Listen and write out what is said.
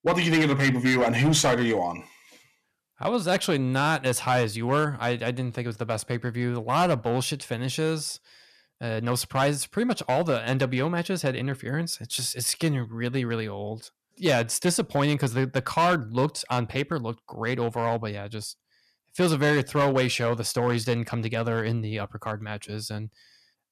what do you think of the pay-per-view and whose side are you on? I was actually not as high as you were. I, I didn't think it was the best pay-per-view. A lot of bullshit finishes. Uh, no surprises. Pretty much all the NWO matches had interference. It's just it's getting really, really old. Yeah, it's disappointing because the the card looked on paper, looked great overall, but yeah, just Feels a very throwaway show. The stories didn't come together in the upper card matches. And